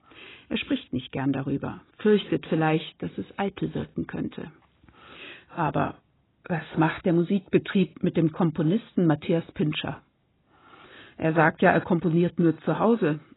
Er spricht nicht gern darüber, fürchtet vielleicht, dass es eitel wirken könnte. Aber was macht der Musikbetrieb mit dem Komponisten Matthias Pinscher? Er sagt ja, er komponiert nur zu Hause.